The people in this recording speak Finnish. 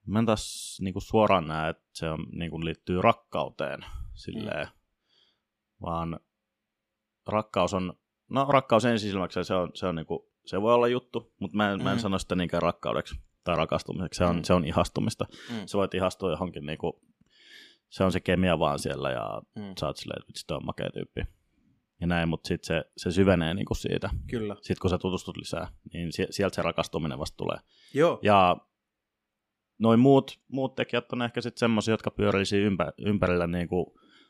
Mä en taas niinku, suoraan näe, että se on, niinku, liittyy rakkauteen mm. vaan rakkaus on, no, rakkaus ensisilmäksi se, on, se, on, niinku, se voi olla juttu, mutta mä, mm-hmm. mä en, sano sitä niinkään rakkaudeksi rakastumiseksi, se on, mm. se on ihastumista. Mm. Se voit johonkin, niin kuin, se on se kemia vaan siellä ja mm. sä oot silleen, että vitsi, on makea tyyppi. Ja näin, mutta sitten se, se, syvenee niin siitä. Sitten kun sä tutustut lisää, niin sieltä se rakastuminen vasta tulee. Joo. Ja noin muut, muut tekijät on ehkä sitten semmoisia, jotka pyörisi ympä, ympärillä niin kuin,